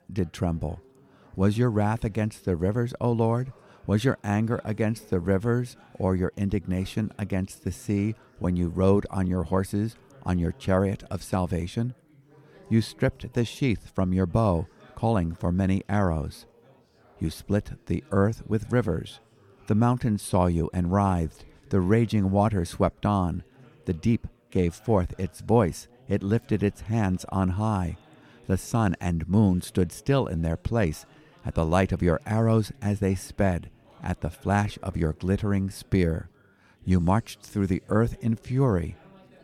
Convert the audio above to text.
did tremble. Was your wrath against the rivers, O Lord? Was your anger against the rivers, or your indignation against the sea, when you rode on your horses on your chariot of salvation? you stripped the sheath from your bow, calling for many arrows. You split the earth with rivers, the mountains saw you and writhed, the raging water swept on the deep gave forth its voice, it lifted its hands on high. the sun and moon stood still in their place at the light of your arrows as they sped at the flash of your glittering spear you marched through the earth in fury